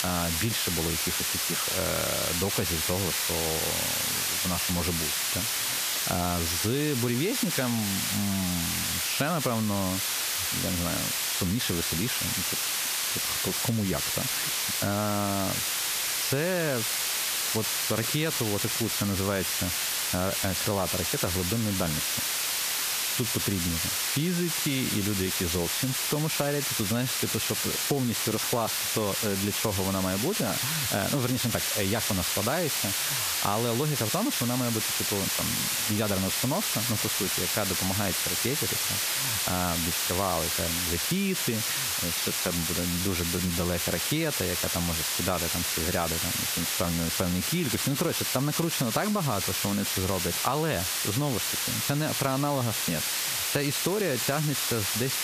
більше було якихось таких доказів того, що вона ще може бути. Да? З бурів'єсником ще напевно. Я не знаю, сумніше, веселіше. Тут, тут хто кому як. В це, от ракету, от яку це називається крилата ракета глибинної дальності. Тут потрібні там, фізики і люди, які зовсім в тому шарять. Тут знаєш, типу, щоб повністю розкласти то, для чого вона має бути. Ну верніше, так, як вона складається. Але логіка в тому, що вона має бути, типу, там ядерна установка, ну по суті, яка допомагає ці ракеті, типу там більш тривалий термін летіти, і що це буде дуже далека ракета, яка там може скидати там ці зряди, там якимось певною певній кількості. Ну, коротше, там накручено так багато, що вони це зроблять, але. Знову ж таки, це не про аналогів, Ні, ця історія тягнеться з